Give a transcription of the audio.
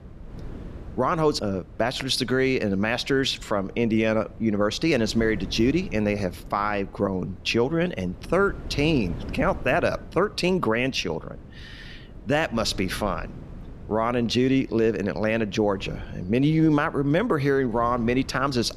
ron holds a bachelor's degree and a master's from indiana university and is married to judy and they have five grown children and 13 count that up 13 grandchildren that must be fun ron and judy live in atlanta georgia and many of you might remember hearing ron many times as